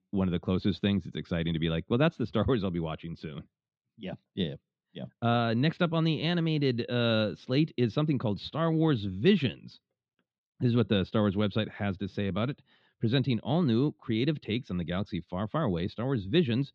one of the closest things, it's exciting to be like, well, that's the Star Wars I'll be watching soon. Yeah. Yeah. Yeah. Uh, next up on the animated uh, slate is something called Star Wars Visions. This is what the Star Wars website has to say about it. Presenting all new creative takes on the galaxy far, far away, Star Wars Visions